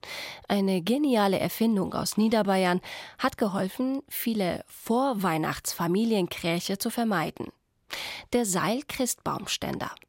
Eine geniale Erfindung aus Niederbayern hat geholfen, viele Vorweihnachtsfamilienkräche zu vermeiden. Der Seil Christbaumständer.